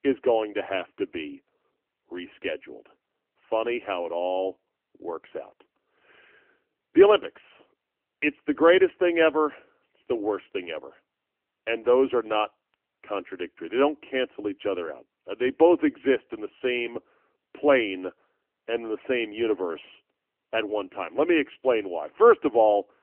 is going to have to be rescheduled. Funny how it all works out. The Olympics. It's the greatest thing ever. It's the worst thing ever. And those are not contradictory. They don't cancel each other out. They both exist in the same plane and in the same universe at one time. Let me explain why. First of all,